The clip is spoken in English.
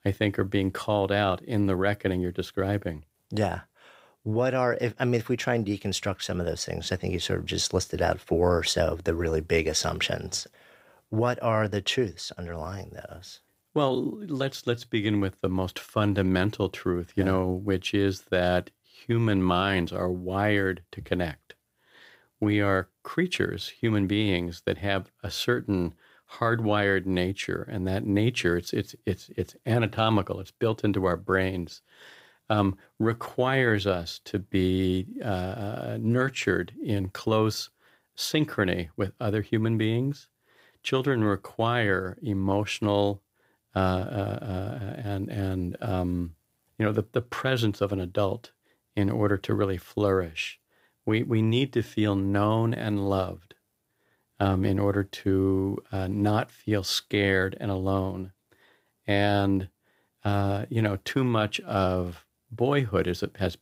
I think are being called out in the reckoning you're describing. Yeah what are if i mean if we try and deconstruct some of those things i think you sort of just listed out four or so of the really big assumptions what are the truths underlying those well let's let's begin with the most fundamental truth you know which is that human minds are wired to connect we are creatures human beings that have a certain hardwired nature and that nature it's it's it's, it's anatomical it's built into our brains um, requires us to be uh, nurtured in close synchrony with other human beings. Children require emotional uh, uh, and and um, you know the, the presence of an adult in order to really flourish. We we need to feel known and loved um, in order to uh, not feel scared and alone. And uh, you know too much of boyhood is, has